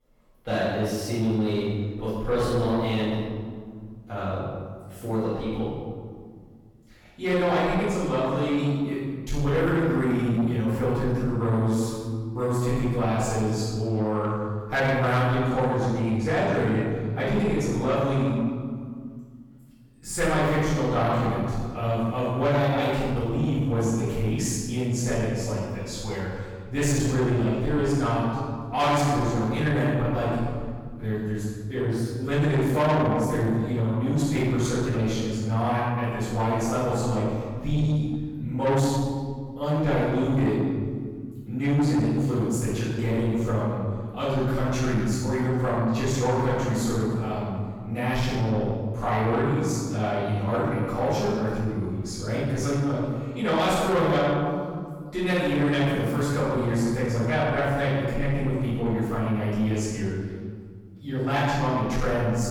that is seemingly both personal and uh, for the people yeah no i think it's a lovely if, to whatever degree you know filtered through rose rose tinted glasses or having rounded corners of being exaggerated, I do think it's a lovely semi fictional document of of what I, I can believe was the case in settings like this where this is really like there is not obviously there's no internet, but like there there's there's limited phones. There, you know, newspaper circulation is not at this widest level. So like the most undiluted news and influence that you're getting from other countries or even from just your country's sort of um national priorities uh in art and culture are through movies right because like you know us growing up didn't have the internet for the first couple of years and things like that but after that you're connecting with people and you're finding ideas and you're you're latching on to trends